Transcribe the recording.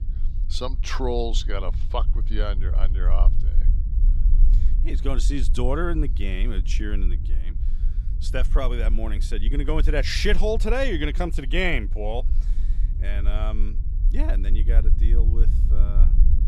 some trolls gotta fuck with you on your on your off day. He's going to see his daughter in the game and cheering in the game. Steph probably that morning said, "You're gonna go into that shithole today. Or you're gonna come to the game, Paul." And um, yeah, and then you got to deal with. Uh